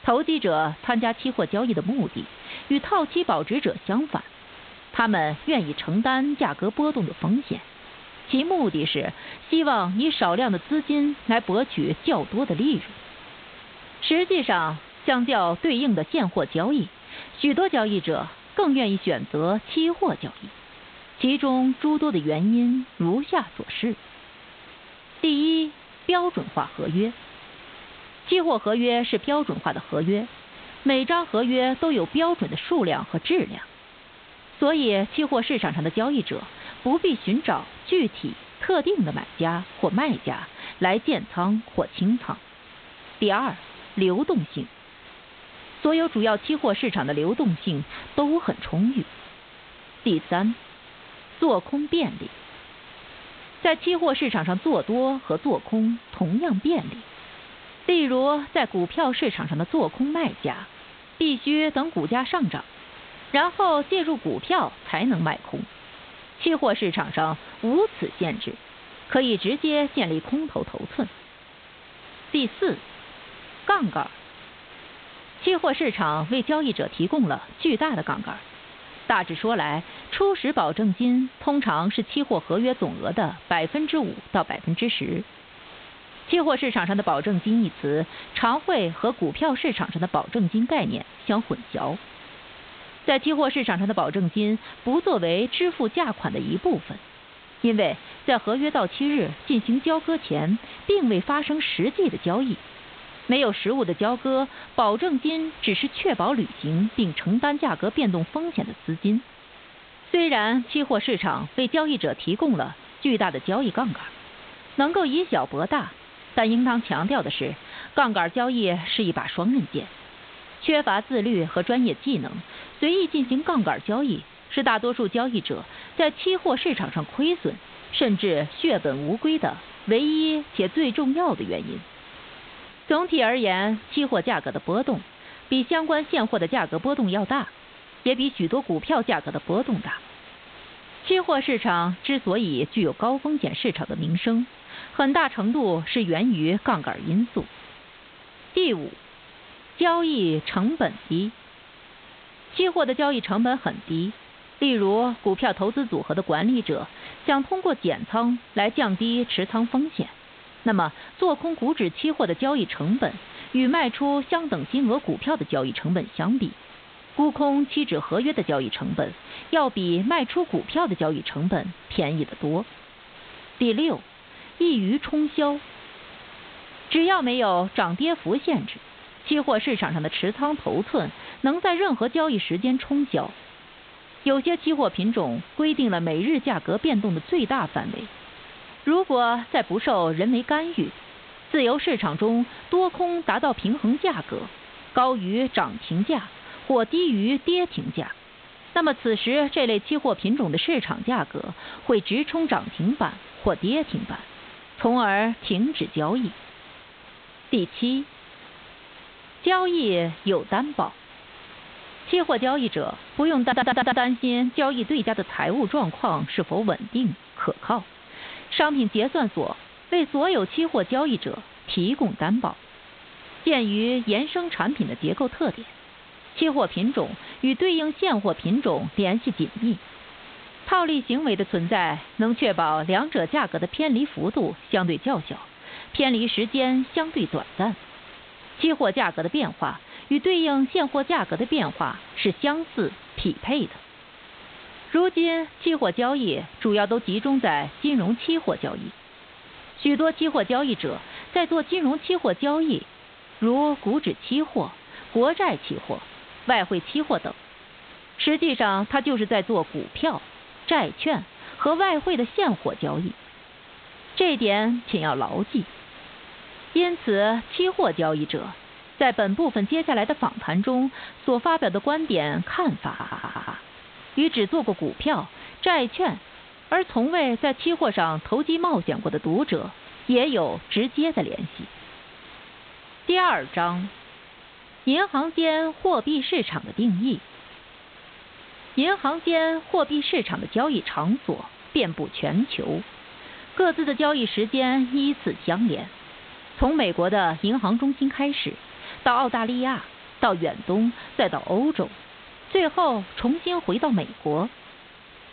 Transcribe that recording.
投机者参加期货交易的目的与套期保值者相反，他们愿意承担价格波动的风险，其目的是希望以少量的资金来博取较多的利润。实际上，相较对应的现货交易，许多交易者更愿意选择期货交易。其中诸多的原因如下所示：第一，标准化合约，期货合约是标准化的合约，每张合约都有标准的数量和质量，所以期货市场上的交易者不必寻找具体特定的买家或卖家来建仓或清仓。第二，流动性，所有主要期货市场的流动性都很充裕。第三。做空便利，在期货市场上做多和做空同样便利。例如，在股票市场上的做空卖家，必须等股价上涨，然后介入股票才能卖空。期货市场上无此限制，可以直接建立空头头寸。第四，杠杆。期货市场为交易者提供了巨大的杠杆。大致说来，初始保证金通常是期货合约总额的百分之五到百分之十。期货市场上的保证金一词常会和股票市场上的保证金概念相混淆。在期货市场上的保证金不作为支付价款的一部分，因为在合约到期日进行交割前，并未发生实际的交易。没有实物的交割，保证金只是确保履行并承担价格变动风险的资金。虽然期货市场为交易者提供了巨大的交易杠杆，能够以小博大，但应当强调的是，杠杆交易是一把双刃剑。缺乏自律和专业技能，随意进行杠杆交易，是大多数交易者在期货市场上亏损甚至血本无归的唯一且最重要的原因。总体而言，期货价格的波动比相关现货的价格波动要大，也比许多股票价格的波动大。期货市场之所以具有高风险市场的名声，很大程度是源于杠杆因素。第五，交易成本低。期货的交易成本很低，例如，股票投资组合的管理者想通过减仓来降低持仓风险。那么，做空股指期货的交易成本与卖出相等金额股票的交易成本相比，沽空期指合约的交易成本要比卖出股票的交易成本便宜得多。第六，易于冲销。只要没有涨跌幅限制，期货市场上的持仓头寸能在任何交易时间冲销。有些期货品种规定了每日价格变动的最大范围。如果在不受人为干预、自由市场中多空达到平衡，价格高于涨停价或低于跌停价，那么此时这类期货品种的市场价格会直冲涨停板或跌停板，从而停止交易。第七，交易有担保，期货交易者不用担心交易对家的财务状况是否稳定可靠。商品结算所为所有期货交易者提供担保。鉴于衍生产品的结构特点，期货品种与对应现货品种联系紧密，套利行为的存在能确保两者价格的偏离幅度相对较小，偏离时间相对短暂。期货价格的变化与对应现货价格的变化是相似匹配的。如今，期货交易主要都集中在金融期货交易。许多期货交易者在做金融期货交易，如股指期货、国债期货、外汇期货等。实际上，他就是在做股票、债券和外汇的现货交易。这点请要牢记。因此，期货交易者在本部分接下来的访谈中所发表的观点、看法。与只做过股票、债券，而从未在期货上投机冒险过的读者也有直接的联系。第二章，银行间货币市场的定义。银行间货币市场的交易场所遍布全球，各自的交易时间依次相连，从美国的银行中心开始，到澳大利亚，到远东，再到欧洲。最后重新回到美国